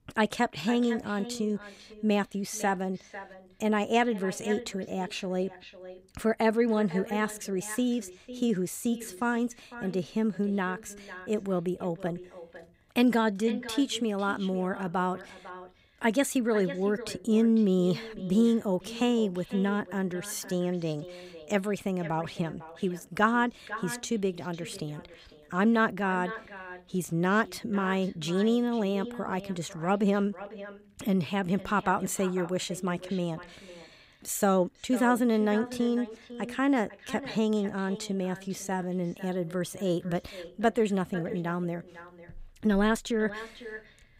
i kept hanging on to matthew 7 and i added verse 8 to it actually for everyone who asks receives, he who seeks finds, and to him who knocks, it will be open. And God did teach me a lot more about, I guess He really worked in me being okay with not understanding everything about Him. He was God, He's too big to understand. I'm not God, He's not my genie in a lamp where I can just rub Him and have Him pop out and say, Your wish is my command. So, two thousand and nineteen, I kinda kept hanging on to Matthew seven and added verse eight but but there's nothing written down there now last year